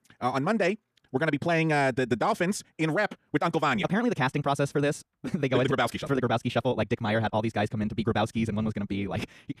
uh, on Monday, we're going to be playing uh, the, the Dolphins in rep with Uncle Vanya. Apparently, the casting process for this. they go the, into the Grabowski shuffle for the Grabowski shuffle. Like, Dick Meyer had all these guys come in to be Grabowskis, and one was gonna be like he,